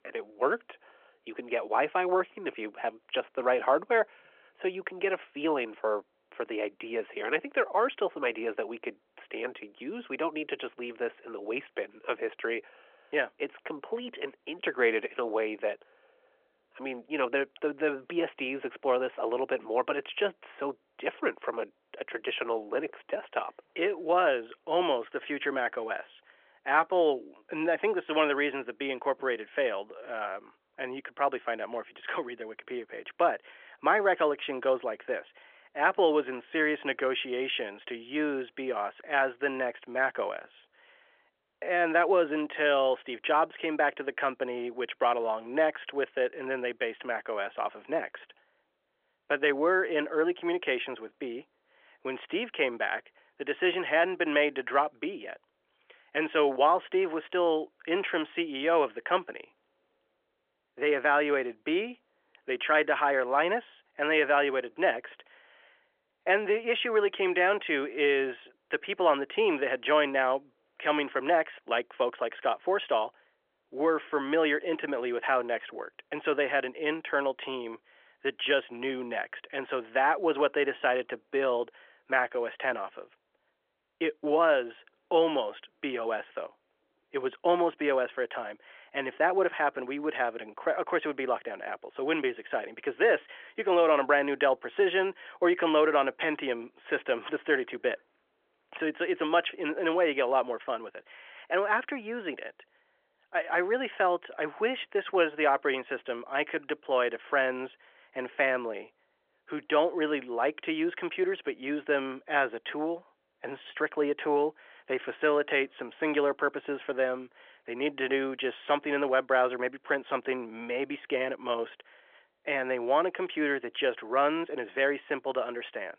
and it worked you can get wi-fi working if you have just the right hardware so you can get a feeling for, for the ideas here and i think there are still some ideas that we could stand to use we don't need to just leave this in the waste bin of history yeah it's complete and integrated in a way that i mean you know the, the the bsds explore this a little bit more but it's just so different from a, a traditional linux desktop it was almost the future mac os apple and i think this is one of the reasons that be incorporated failed um, and you could probably find out more if you just go read their wikipedia page but my recollection goes like this apple was in serious negotiations to use bios as the next mac os and that was until Steve Jobs came back to the company, which brought along Next with it, and then they based macOS off of Next. But they were in early communications with B. When Steve came back, the decision hadn't been made to drop B yet. And so while Steve was still interim CEO of the company, they evaluated B, they tried to hire Linus, and they evaluated Next. And the issue really came down to is the people on the team that had joined now coming from Next, like folks like Scott Forstall, were familiar intimately with how Next worked. And so they had an internal team that just knew Next. And so that was what they decided to build Mac OS X off of. It was almost BOS, though. It was almost BOS for a time. And if that would have happened, we would have an incredible... Of course, it would be locked down to Apple, so it wouldn't be as exciting. Because this, you can load on a brand new Dell Precision, or you can load it on a Pentium system that's 32-bit. So it's a, it's a much, in, in a way, you get a lot more fun with it. And after using it, I, I really felt, I wish this was the operating system I could deploy to friends and family who don't really like to use computers but use them as a tool and strictly a tool. They facilitate some singular purposes for them. They need to do just something in the web browser, maybe print something, maybe scan at most. And they want a computer that just runs and is very simple to